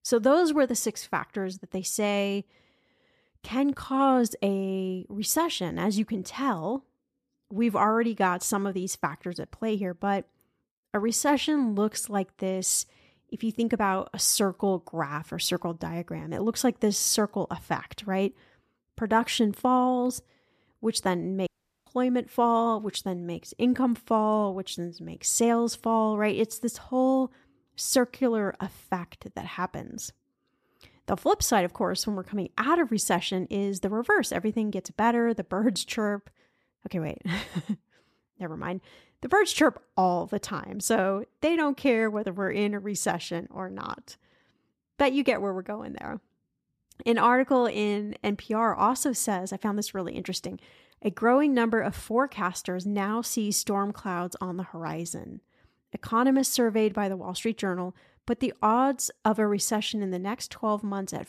So, those were the six factors that they say can cause a recession. As you can tell, we've already got some of these factors at play here, but a recession looks like this. If you think about a circle graph or circle diagram, it looks like this circle effect, right? Production falls. Which then makes employment fall, which then makes income fall, which then makes sales fall, right? It's this whole circular effect that happens. The flip side, of course, when we're coming out of recession is the reverse everything gets better, the birds chirp. Okay, wait, never mind. The birds chirp all the time. So they don't care whether we're in a recession or not, but you get where we're going there. An article in NPR also says, I found this really interesting. A growing number of forecasters now see storm clouds on the horizon. Economists surveyed by the Wall Street Journal put the odds of a recession in the next 12 months at